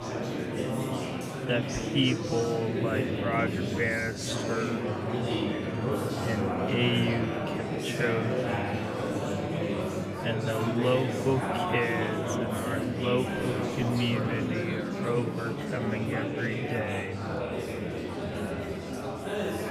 that people like Roger Bannister and Ayud Kipchoge and the local kids in our local community are overcoming every day.